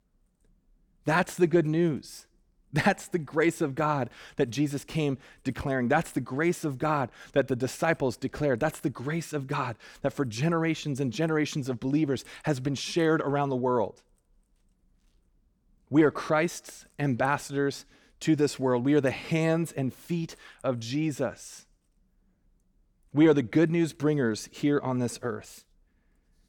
That's the good news. That's the grace of God that Jesus came declaring. That's the grace of God that the disciples declared. That's the grace of God that for generations and generations of believers has been shared around the world. We are Christ's ambassadors to this world. We are the hands and feet of Jesus. We are the good news bringers here on this earth.